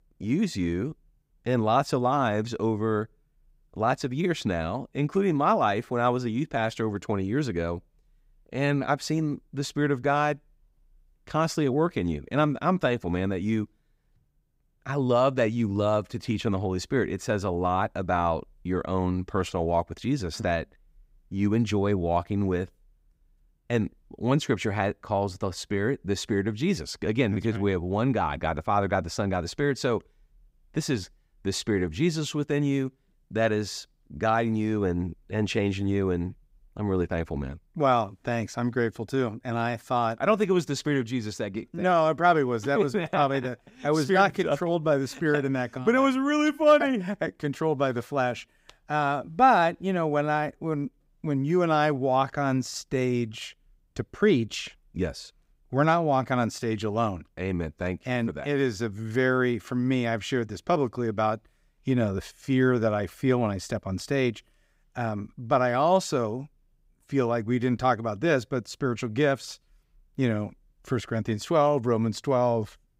use you in lots of lives over lots of years now, including my life when I was a youth pastor over twenty years ago, and I've seen the Spirit of God Constantly at work in you. And I'm, I'm thankful, man, that you I love that you love to teach on the Holy Spirit. It says a lot about your own personal walk with Jesus mm-hmm. that you enjoy walking with. And one scripture had calls the spirit, the spirit of Jesus. Again, That's because right. we have one God, God the Father, God the Son, God the Spirit. So this is the spirit of Jesus within you that is guiding you and and changing you and I'm really thankful, man. Well, thanks. I'm grateful too. And I thought I don't think it was the spirit of Jesus that. Gave that. No, it probably was. That was probably the. I was spirit not controlled of... by the spirit in that. <context. laughs> but it was really funny. controlled by the flesh, uh, but you know when I when when you and I walk on stage to preach, yes, we're not walking on stage alone. Amen. Thank you and for that. And it is a very for me. I've shared this publicly about you know the fear that I feel when I step on stage, um, but I also feel like we didn't talk about this but spiritual gifts you know First Corinthians 12 Romans 12